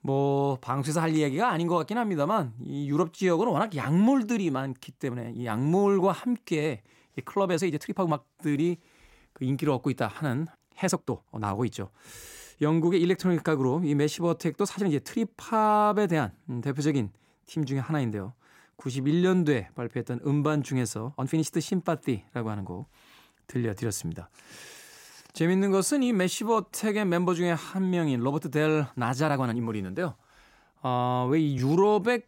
뭐, 방수에서 할 얘기가 아닌 것 같긴 합니다만, 이 유럽 지역은 워낙 약물들이 많기 때문에 이 약물과 함께 이 클럽에서 이제 트리팝 음악들이 그 인기를 얻고 있다 하는 해석도 나오고 있죠. 영국의 일렉트로닉 각그로이매시버텍도 사실은 이제 트리팝에 대한 대표적인 팀 중에 하나인데요. 91년도에 발표했던 음반 중에서 Unfinished Sympathy 라고 하는 곡 들려드렸습니다. 재미있는 것은 이 매시버 텍의 멤버 중에 한 명인 로버트 델 나자라고 하는 인물이 있는데요. 어, 왜 유럽의